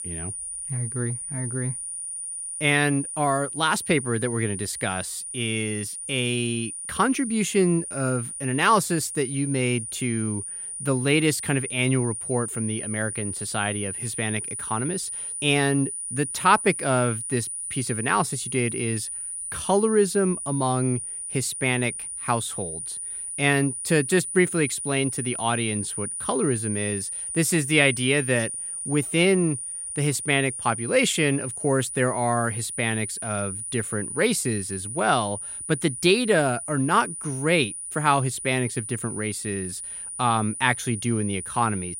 You know, I agree. I agree. And our last paper that we're going to discuss is a contribution of an analysis that you made to the latest kind of annual report from the American Society of Hispanic Economists. And the topic of this piece of analysis you did is. Colorism among Hispanic households. And to just briefly explain to the audience what colorism is, this is the idea that within the Hispanic population, of course, there are Hispanics of different races as well. But the data are not great for how Hispanics of different races um, actually do in the economy.